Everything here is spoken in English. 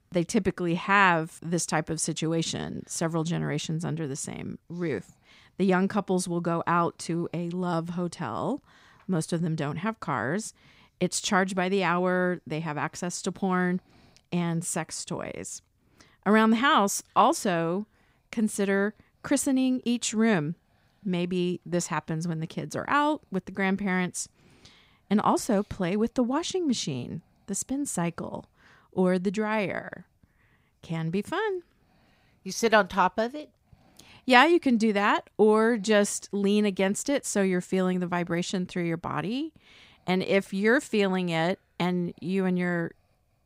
they typically have this type of situation several generations under the same roof. The young couples will go out to a love hotel. Most of them don't have cars. It's charged by the hour, they have access to porn and sex toys. Around the house, also consider. Christening each room. Maybe this happens when the kids are out with the grandparents. And also play with the washing machine, the spin cycle, or the dryer. Can be fun. You sit on top of it? Yeah, you can do that. Or just lean against it so you're feeling the vibration through your body. And if you're feeling it and you and your